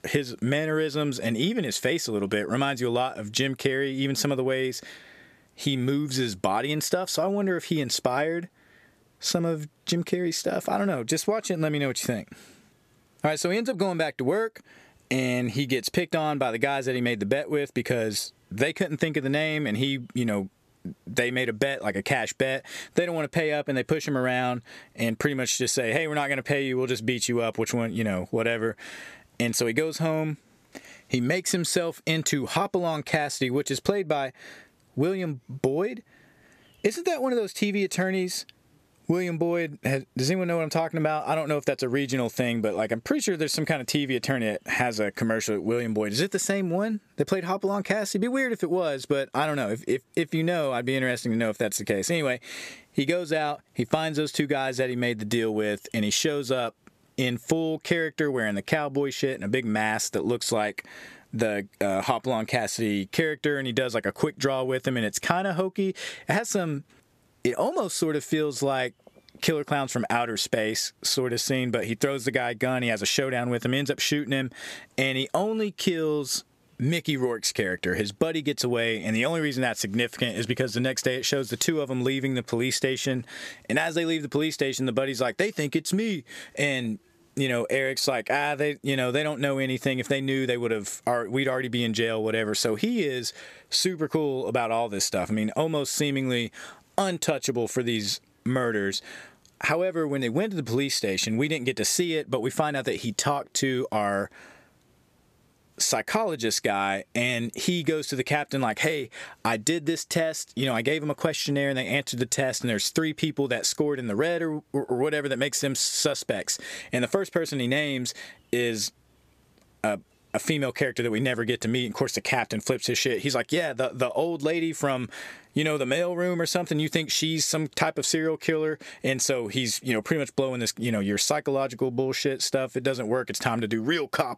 his mannerisms and even his face a little bit reminds you a lot of Jim Carrey even some of the ways he moves his body and stuff so i wonder if he inspired some of Jim Carrey's stuff i don't know just watch it and let me know what you think all right so he ends up going back to work and he gets picked on by the guys that he made the bet with because they couldn't think of the name and he, you know, they made a bet like a cash bet. They don't want to pay up and they push him around and pretty much just say, "Hey, we're not going to pay you. We'll just beat you up," which one, you know, whatever. And so he goes home. He makes himself into Hopalong Cassidy, which is played by William Boyd. Isn't that one of those TV attorneys? William Boyd. Has, does anyone know what I'm talking about? I don't know if that's a regional thing, but like I'm pretty sure there's some kind of TV attorney that has a commercial. at William Boyd. Is it the same one they played Hopalong Cassidy? It'd Be weird if it was, but I don't know. If, if if you know, I'd be interesting to know if that's the case. Anyway, he goes out. He finds those two guys that he made the deal with, and he shows up in full character, wearing the cowboy shit and a big mask that looks like the uh, Hopalong Cassidy character. And he does like a quick draw with him, and it's kind of hokey. It has some. It almost sort of feels like killer clowns from outer space sort of scene, but he throws the guy a gun. He has a showdown with him, ends up shooting him, and he only kills Mickey Rourke's character. His buddy gets away, and the only reason that's significant is because the next day it shows the two of them leaving the police station, and as they leave the police station, the buddy's like, "They think it's me," and you know, Eric's like, "Ah, they, you know, they don't know anything. If they knew, they would have. Are we'd already be in jail, whatever." So he is super cool about all this stuff. I mean, almost seemingly untouchable for these murders. However, when they went to the police station, we didn't get to see it, but we find out that he talked to our psychologist guy, and he goes to the captain like, hey, I did this test. You know, I gave him a questionnaire, and they answered the test, and there's three people that scored in the red or, or whatever that makes them suspects. And the first person he names is a, a female character that we never get to meet. And of course, the captain flips his shit. He's like, yeah, the, the old lady from you know the mail room or something you think she's some type of serial killer and so he's you know pretty much blowing this you know your psychological bullshit stuff it doesn't work it's time to do real